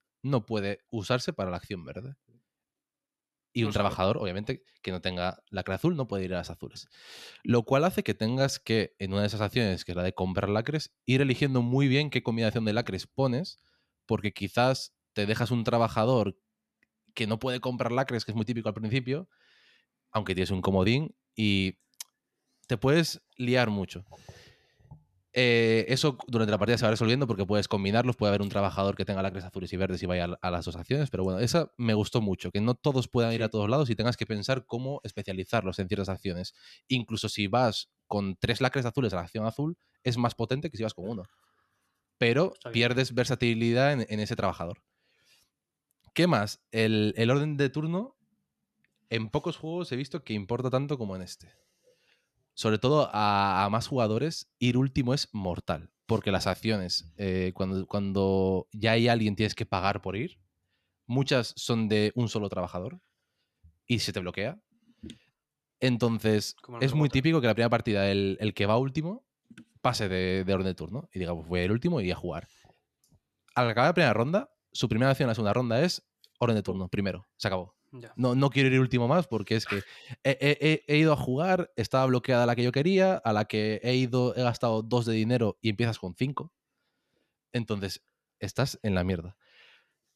no puede usarse para la acción verde. Y un no trabajador, obviamente, que no tenga lacre azul, no puede ir a las azules. Lo cual hace que tengas que, en una de esas acciones, que es la de comprar lacres, ir eligiendo muy bien qué combinación de lacres pones, porque quizás te dejas un trabajador que no puede comprar lacres, que es muy típico al principio, aunque tienes un comodín, y te puedes liar mucho. Eh, eso durante la partida se va resolviendo porque puedes combinarlos, puede haber un trabajador que tenga lacres azules y verdes y vaya a, a las dos acciones, pero bueno, esa me gustó mucho, que no todos puedan ir a todos lados y tengas que pensar cómo especializarlos en ciertas acciones. Incluso si vas con tres lacres azules a la acción azul, es más potente que si vas con uno, pero pierdes versatilidad en, en ese trabajador. ¿Qué más? El, el orden de turno en pocos juegos he visto que importa tanto como en este. Sobre todo a, a más jugadores, ir último es mortal. Porque las acciones, eh, cuando, cuando ya hay alguien, tienes que pagar por ir. Muchas son de un solo trabajador y se te bloquea. Entonces, es muy otro. típico que la primera partida el, el que va último pase de, de orden de turno y diga: pues, Voy a ir último y voy a jugar. Al acabar la primera ronda, su primera acción en la segunda ronda es orden de turno. Primero, se acabó. Ya. No, no quiero ir último más porque es que he, he, he, he ido a jugar, estaba bloqueada la que yo quería, a la que he ido he gastado dos de dinero y empiezas con cinco. Entonces estás en la mierda.